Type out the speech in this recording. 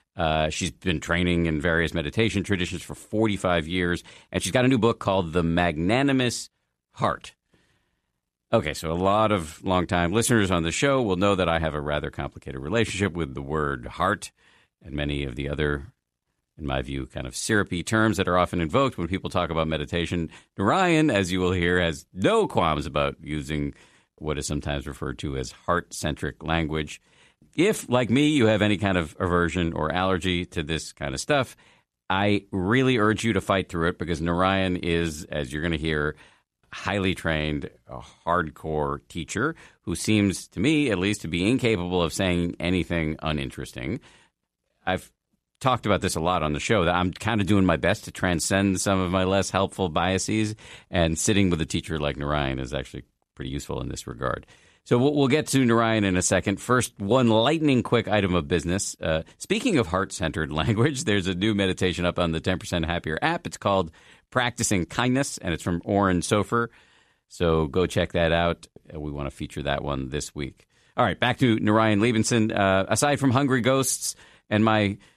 Uh, she's been training in various meditation traditions for 45 years, and she's got a new book called The Magnanimous Heart. Okay, so a lot of longtime listeners on the show will know that I have a rather complicated relationship with the word heart and many of the other in my view, kind of syrupy terms that are often invoked when people talk about meditation. Narayan, as you will hear, has no qualms about using what is sometimes referred to as heart-centric language. If, like me, you have any kind of aversion or allergy to this kind of stuff, I really urge you to fight through it because Narayan is, as you're going to hear, highly trained, a uh, hardcore teacher who seems to me at least to be incapable of saying anything uninteresting. I've talked about this a lot on the show, that I'm kind of doing my best to transcend some of my less helpful biases, and sitting with a teacher like Narayan is actually pretty useful in this regard. So we'll get to Narayan in a second. First, one lightning quick item of business. Uh, speaking of heart-centered language, there's a new meditation up on the 10% Happier app. It's called Practicing Kindness, and it's from Oren Sofer. So go check that out. We want to feature that one this week. All right, back to Narayan Levinson. Uh, aside from Hungry Ghosts and my